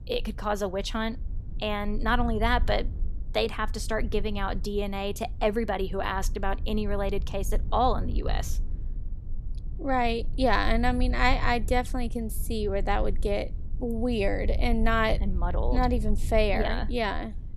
it could cause a witch hunt. And not only that, but They'd have to start giving out DNA to everybody who asked about any related case at all in the U.S. Right? Yeah, and I mean, I, I definitely can see where that would get weird and not and muddled, not even fair. Yeah. yeah,